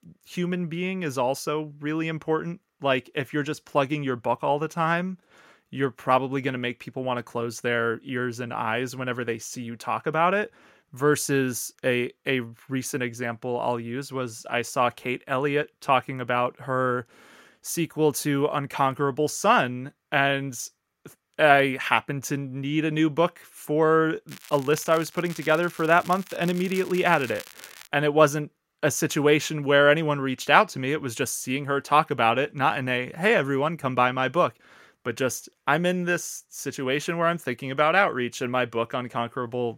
human being is also really important. Like if you're just plugging your book all the time, you're probably going to make people want to close their ears and eyes whenever they see you talk about it. Versus a, a recent example, I'll use was I saw Kate Elliott talking about her sequel to Unconquerable Sun, and I happened to need a new book for a list I was putting together for that month and immediately added it. And it wasn't a situation where anyone reached out to me, it was just seeing her talk about it, not in a hey, everyone, come buy my book, but just I'm in this situation where I'm thinking about outreach and my book, Unconquerable.